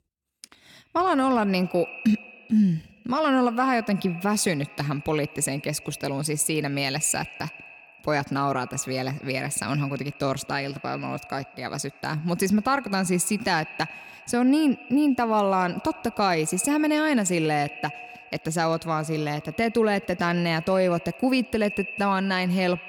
Mä alan, olla niinku, mä alan olla vähän jotenkin väsynyt tähän poliittiseen keskusteluun siis siinä mielessä, että, pojat nauraa tässä vielä, vieressä. Onhan kuitenkin torstai iltapäivä mä ollut kaikkia väsyttää. Mutta siis mä tarkoitan siis sitä, että se on niin, niin tavallaan, totta kai, siis sehän menee aina silleen, että että sä oot vaan silleen, että te tulette tänne ja toivotte, kuvittelette, että tämä on näin